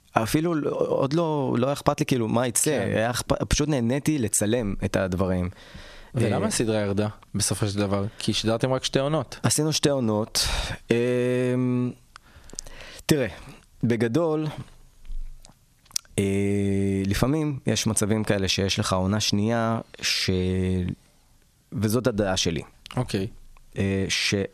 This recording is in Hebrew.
אפילו עוד לא היה אכפת לי, כאילו, מה יצא, פשוט נהניתי לצלם את הדברים. ולמה הסדרה ירדה, בסופו של דבר? כי שידרתם רק שתי עונות. עשינו שתי עונות. תראה, בגדול, לפעמים יש מצבים כאלה שיש לך עונה שנייה, וזאת הדעה שלי. אוקיי. ש...